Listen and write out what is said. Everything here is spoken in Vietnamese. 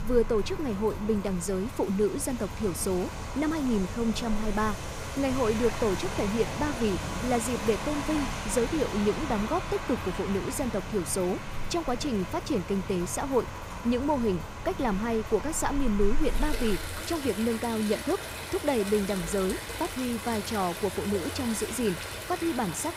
vừa tổ chức Ngày hội Bình đẳng giới Phụ nữ dân tộc thiểu số năm 2023. Ngày hội được tổ chức tại huyện Ba Vì là dịp để tôn vinh, giới thiệu những đóng góp tích cực của phụ nữ dân tộc thiểu số trong quá trình phát triển kinh tế xã hội, những mô hình cách làm hay của các xã miền núi huyện Ba Vì trong việc nâng cao nhận thức, thúc đẩy bình đẳng giới, phát huy vai trò của phụ nữ trong giữ gìn, phát huy bản sắc